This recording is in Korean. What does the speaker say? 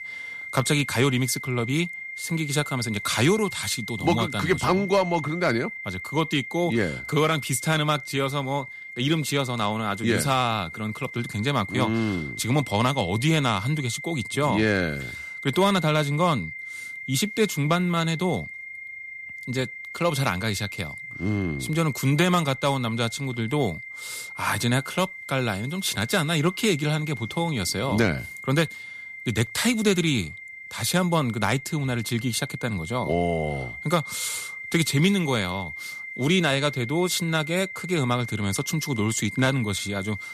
갑자기 가요 리믹스 클럽이 생기기 시작하면서 이제 가요로 다시 또넘어왔다는거뭐 그게 방과 뭐 그런 게 아니에요? 맞아, 그것도 있고 예. 그거랑 비슷한 음악 지어서 뭐 이름 지어서 나오는 아주 유사 예. 그런 클럽들도 굉장히 많고요. 음. 지금은 번화가 어디에나 한두 개씩 꼭 있죠. 예. 그리고 또 하나 달라진 건 20대 중반만 해도 이제 클럽잘안 가기 시작해요. 음. 심지어는 군대만 갔다 온 남자 친구들도 아 이제는 클럽 갈 나이는 좀 지났지 않나 이렇게 얘기를 하는 게 보통이었어요. 네. 그런데 넥타이 부대들이 다시 한번그 나이트 문화를 즐기기 시작했다는 거죠. 오. 그러니까 되게 재밌는 거예요. 우리 나이가 돼도 신나게 크게 음악을 들으면서 춤추고 놀수 있다는 것이 아주